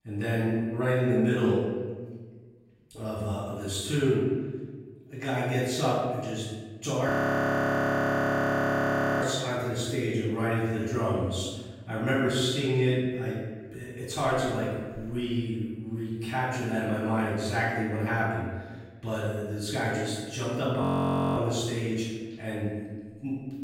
and then right in the middle of, uh, of this tune a guy gets up and just darts onto the stage and right into the drums. I remember seeing it. I it's hard to like re recapture that in my mind exactly what happened, but uh, this guy just jumped up on the stage and